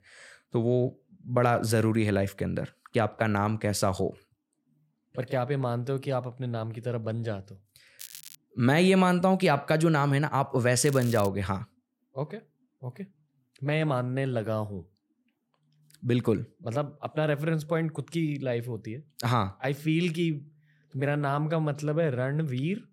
तो वो बड़ा ज़रूरी है लाइफ के अंदर कि आपका नाम कैसा हो पर क्या आप ये मानते हो कि आप अपने नाम की तरह बन जाते हो मैं ये मानता हूँ कि आपका जो नाम है ना आप वैसे बन जाओगे हाँ ओके okay, ओके okay. मैं ये मानने लगा हूँ बिल्कुल मतलब अपना रेफरेंस पॉइंट खुद की लाइफ होती है हाँ आई फील कि मेरा नाम का मतलब है रणवीर